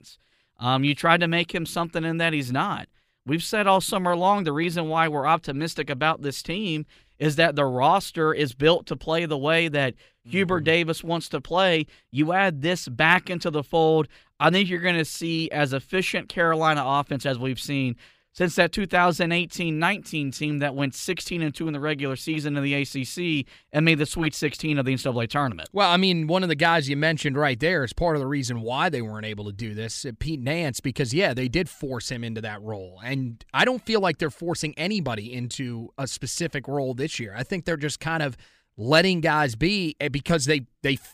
Um, you tried to make him something in that he's not. We've said all summer long the reason why we're optimistic about this team is that the roster is built to play the way that mm-hmm. Hubert Davis wants to play. You add this back into the fold, I think you're going to see as efficient Carolina offense as we've seen. Since that 2018-19 team that went 16 and two in the regular season in the ACC and made the Sweet 16 of the NCAA tournament. Well, I mean, one of the guys you mentioned right there is part of the reason why they weren't able to do this, Pete Nance, because yeah, they did force him into that role, and I don't feel like they're forcing anybody into a specific role this year. I think they're just kind of letting guys be because they they